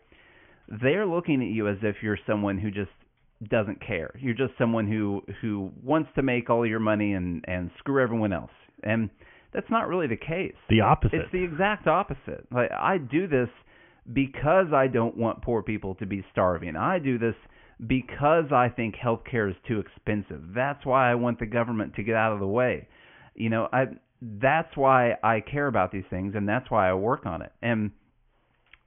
they're looking at you as if you're someone who just doesn't care. You're just someone who, who wants to make all your money and, and screw everyone else. And that's not really the case. It's the opposite. It's the exact opposite. Like, I do this because i don't want poor people to be starving i do this because i think health care is too expensive that's why i want the government to get out of the way you know I, that's why i care about these things and that's why i work on it and